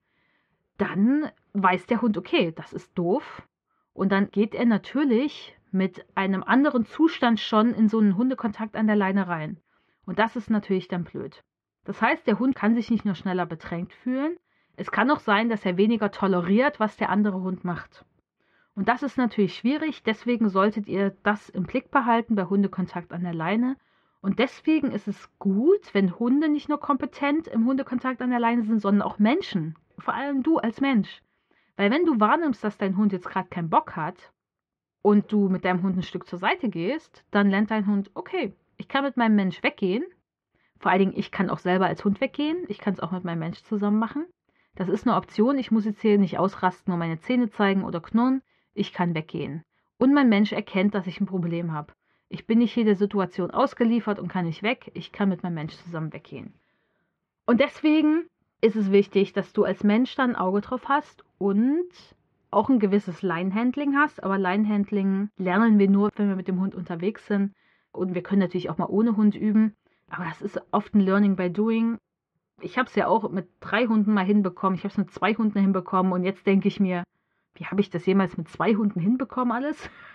dann weiß der Hund, okay, das ist doof. Und dann geht er natürlich mit einem anderen Zustand schon in so einen Hundekontakt an der Leine rein. Und das ist natürlich dann blöd. Das heißt, der Hund kann sich nicht nur schneller bedrängt fühlen, es kann auch sein, dass er weniger toleriert, was der andere Hund macht. Und das ist natürlich schwierig, deswegen solltet ihr das im Blick behalten bei Hundekontakt an der Leine. Und deswegen ist es gut, wenn Hunde nicht nur kompetent im Hundekontakt an der Leine sind, sondern auch Menschen, vor allem du als Mensch. Weil wenn du wahrnimmst, dass dein Hund jetzt gerade keinen Bock hat und du mit deinem Hund ein Stück zur Seite gehst, dann lernt dein Hund, okay, ich kann mit meinem Mensch weggehen. Vor allen Dingen, ich kann auch selber als Hund weggehen, ich kann es auch mit meinem Mensch zusammen machen. Das ist eine Option, ich muss jetzt hier nicht ausrasten und meine Zähne zeigen oder knurren. Ich kann weggehen. Und mein Mensch erkennt, dass ich ein Problem habe. Ich bin nicht hier der Situation ausgeliefert und kann nicht weg. Ich kann mit meinem Mensch zusammen weggehen. Und deswegen ist es wichtig, dass du als Mensch da ein Auge drauf hast und auch ein gewisses line hast, aber Linehandling lernen wir nur, wenn wir mit dem Hund unterwegs sind. Und wir können natürlich auch mal ohne Hund üben. Aber das ist oft ein Learning by Doing. Ich habe es ja auch mit drei Hunden mal hinbekommen. Ich habe es mit zwei Hunden hinbekommen. Und jetzt denke ich mir, wie habe ich das jemals mit zwei Hunden hinbekommen, alles?